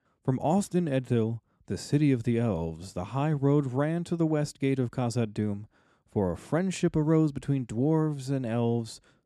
From Austin, Edhil, the city of the elves the high road ran to the west gate of Doom, for a friendship arose between dwarves and elves